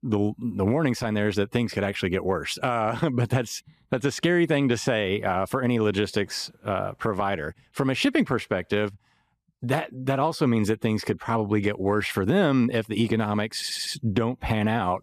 the warning sign there is that things could actually get worse. Uh, but that's, that's a scary thing to say uh, for any logistics uh, provider. From a shipping perspective, That that also means that things could probably get worse for them if the economics don't pan out